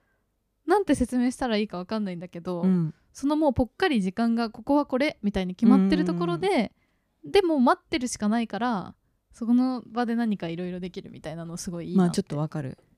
なんて説明したらいいかわかんないんだけど、うんそのもうぽっかり時間がここはこれみたいに決まってるところででも待ってるしかないからそこの場で何かいろいろできるみたいなのすごい,い,いなまあちょっとわかる